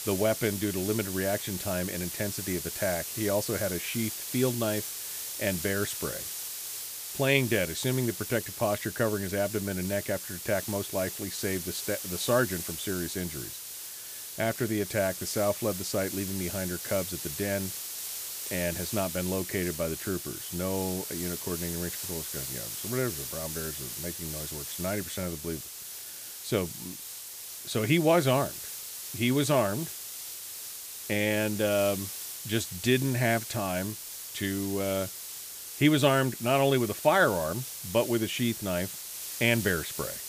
the weapon due to limited reaction time and intensity of the attack he also had a sheathed field knife and bear spray playing dead assuming the protective posture covering his abdomen and neck after attack most likely saved the, st- the sergeant from serious injuries after the attack the south fled the site leaving behind her cubs at the den and has not been located by the troopers no unit coordinating and range controls the thes or, or brown bears are making noise works ninety percent of the believers. so so he was armed he was armed and um just didn't have time to uh he was armed not only with a firearm but with a sheath knife and bear spray